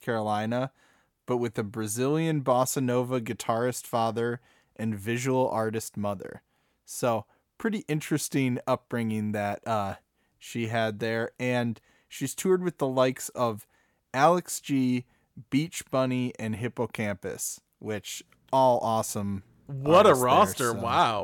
carolina but with a brazilian bossa nova guitarist father and visual artist mother so pretty interesting upbringing that uh, she had there and she's toured with the likes of alex g beach bunny and hippocampus which all awesome what august a roster there, so,